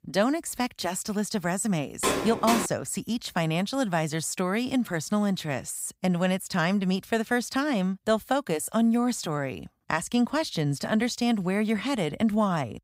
don't expect just a list of resumes. You'll also see each financial advisor's story and personal interests. And when it's time to meet for the first time, they'll focus on your story, asking questions to understand where you're headed and why.